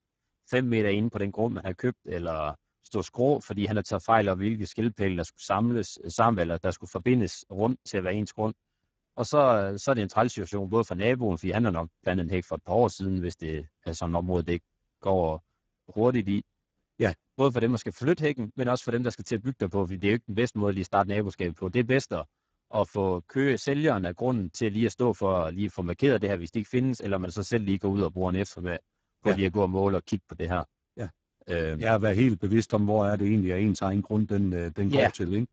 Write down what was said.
5 meter inde på den grund, man har købt, eller stå skrå, fordi han har taget fejl af, hvilke skældpæl, der skulle samles sammen, eller der skulle forbindes rundt til at være ens grund. Og så, så er det en trælsituation både for naboen, fordi han har nok blandt andet en hæk for et par år siden, hvis det er sådan altså en et område, ikke går hurtigt i både for dem, der skal flytte hækken, men også for dem, der skal til at bygge der på, fordi det er jo ikke den bedste måde at lige starte naboskabet på. Det er bedst at, at få kø- sælgeren af grunden til lige at stå for at lige få markeret det her, hvis det ikke findes, eller man så selv lige går ud og bruger en ja. på lige at gå og måle og kigge på det her. Ja. Ja, øhm, jeg har været helt bevidst om, hvor er det egentlig, at ens egen grund, den, øh, den ja. går til, ikke?